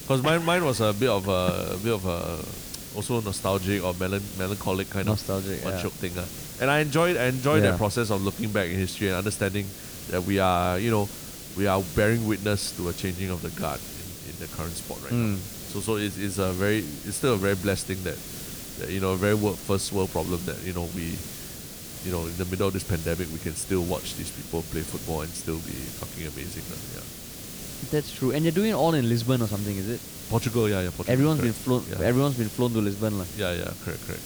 my mine was a bit of a, a bit of a also nostalgic or melan- melancholic kind nostalgic, of one shot yeah. thing, uh. And I enjoyed I yeah. the process of looking back in history and understanding that we are you know we are bearing witness to a changing of the guard in in the current sport right mm. now. So so it's it's a very it's still a very blessed thing that. You know, a very first world problem that, you know, we... You know, in the middle of this pandemic, we can still watch these people play football and still be fucking amazing, yeah. That's true. And you're doing it all in Lisbon or something, is it? Portugal, yeah, yeah, Portugal. Everyone's, been flown, yeah. everyone's been flown to Lisbon. Yeah yeah. yeah, yeah, correct,